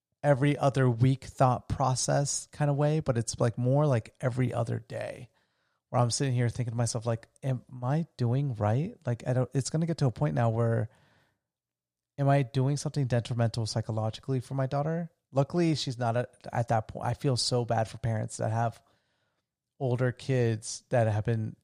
every other week thought process kind of way but it's like more like every other day where i'm sitting here thinking to myself like am i doing right like i don't it's going to get to a point now where am i doing something detrimental psychologically for my daughter luckily she's not at that point i feel so bad for parents that have older kids that have been